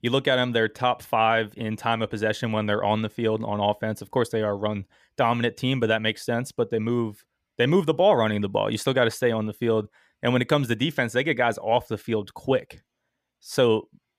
you look at them, they're top five in time of possession when they're on the field on offense. Of course, they are run dominant team, but that makes sense. But they move, they move the ball, running the ball. You still got to stay on the field. And when it comes to defense, they get guys off the field quick. So,